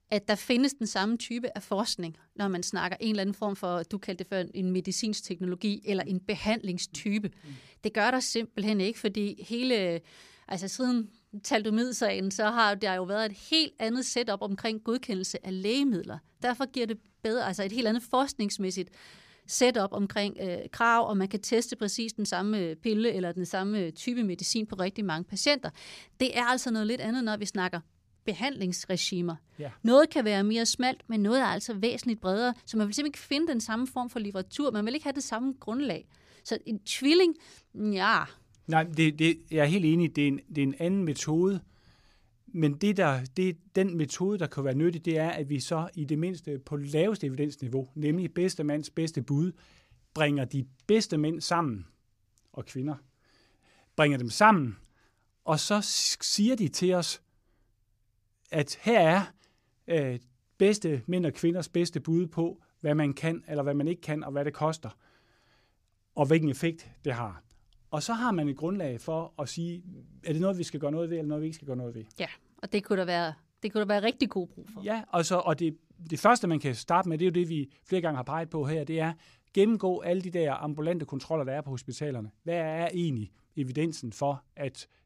at der findes den samme type af forskning, når man snakker en eller anden form for, du kaldte det før en medicinsk teknologi eller en behandlingstype, mm. det gør der simpelthen ikke, fordi hele, altså siden talte du med så har der jo været et helt andet setup omkring godkendelse af lægemidler. Derfor giver det bedre altså et helt andet forskningsmæssigt setup omkring øh, krav, og man kan teste præcis den samme pille eller den samme type medicin på rigtig mange patienter. Det er altså noget lidt andet, når vi snakker. Behandlingsregimer. Ja. Noget kan være mere smalt, men noget er altså væsentligt bredere. Så man vil simpelthen ikke finde den samme form for litteratur. Man vil ikke have det samme grundlag. Så en tvilling, ja. Nej, det, det jeg er jeg helt enig. Det er, en, det er en anden metode. Men det der, det, den metode, der kan være nyttig, det er, at vi så i det mindste på laveste evidensniveau, nemlig bedste mands bedste bud, bringer de bedste mænd sammen og kvinder. Bringer dem sammen, og så siger de til os, at her er øh, bedste mænd og kvinders bedste bud på, hvad man kan eller hvad man ikke kan, og hvad det koster, og hvilken effekt det har. Og så har man et grundlag for at sige, er det noget, vi skal gøre noget ved, eller noget, vi ikke skal gøre noget ved. Ja, og det kunne der være, det kunne der være rigtig god brug for. Ja, og, så, og det, det første, man kan starte med, det er jo det, vi flere gange har peget på her, det er gennemgå alle de der ambulante kontroller, der er på hospitalerne. Hvad er egentlig evidensen for, at